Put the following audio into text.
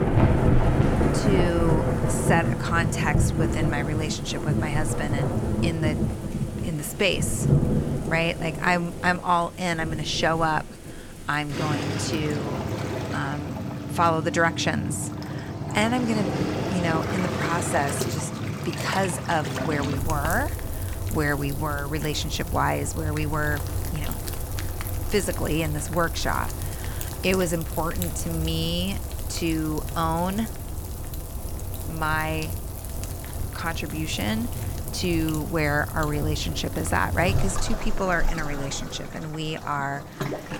to set a context within my relationship with my husband, and in the in the space, right? Like I'm I'm all in. I'm going to show up. I'm going to um, follow the directions, and I'm going to you know, in the process, just because of where we were, where we were relationship wise, where we were, you know, physically in this workshop, it was important to me to own my contribution to where our relationship is at, right? Cuz two people are in a relationship and we are